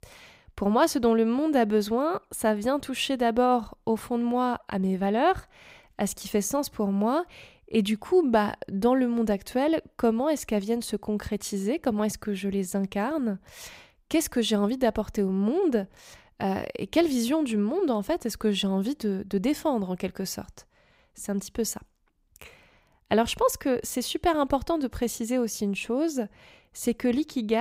Pour moi, ce dont le monde a besoin, ça vient toucher d'abord au fond de moi à mes valeurs, à ce qui fait sens pour moi. Et du coup, bah, dans le monde actuel, comment est-ce qu'elles viennent se concrétiser Comment est-ce que je les incarne Qu'est-ce que j'ai envie d'apporter au monde euh, Et quelle vision du monde, en fait, est-ce que j'ai envie de, de défendre en quelque sorte C'est un petit peu ça. Alors, je pense que c'est super important de préciser aussi une chose, c'est que